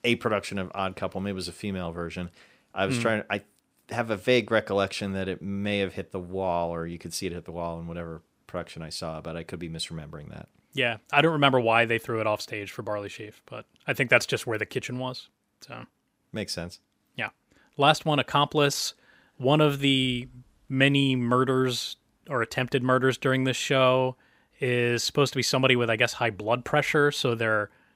a production of odd couple maybe it was a female version i was mm-hmm. trying i have a vague recollection that it may have hit the wall or you could see it hit the wall in whatever production i saw but i could be misremembering that yeah i don't remember why they threw it off stage for barley sheaf but i think that's just where the kitchen was so makes sense yeah last one accomplice one of the many murders or attempted murders during this show is supposed to be somebody with i guess high blood pressure so they're